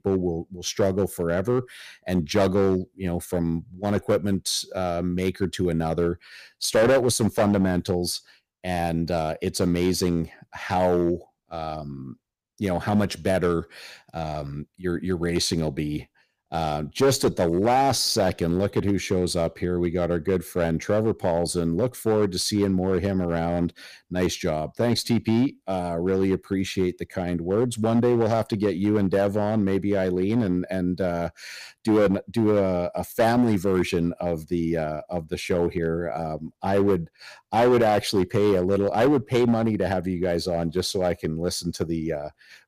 will will struggle forever and juggle. You know, from one equipment uh, maker to another. Start out with some fundamentals, and uh, it's amazing how um, you know how much better um, your your racing will be. Uh, just at the last second, look at who shows up here. We got our good friend Trevor Paulson. Look forward to seeing more of him around. Nice job, thanks TP. Uh, really appreciate the kind words. One day we'll have to get you and Dev on, maybe Eileen and and. Uh, do a, do a, a family version of the, uh, of the show here. Um, I would, I would actually pay a little, I would pay money to have you guys on just so I can listen to the, uh,